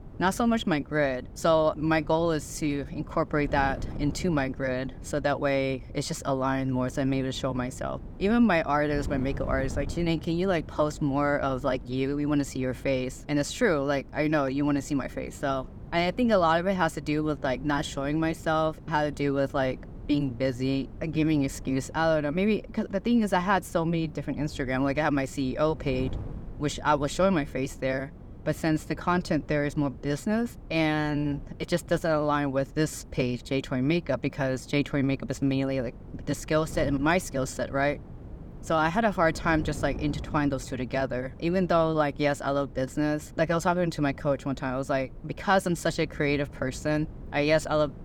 not so much my grid. So my goal is to incorporate that into my grid. So that way it's just aligned more. So I'm able to show myself. Even my artists, my makeup artists, like Jenny, can you like post more of like you? We want to see your face. And it's true, like I know you want to see my face. So and I think a lot of it has to do with like not showing myself. how to do with like being busy, and giving excuse. I don't know. Maybe cause the thing is I had so many different Instagram. Like I have my CEO page, which I was showing my face there. But since the content there is more business and it just doesn't align with this page, j Makeup, because j Makeup is mainly like the skill set and my skill set, right? So I had a hard time just like intertwine those two together. Even though, like, yes, I love business. Like, I was talking to my coach one time, I was like, because I'm such a creative person, I, yes, I love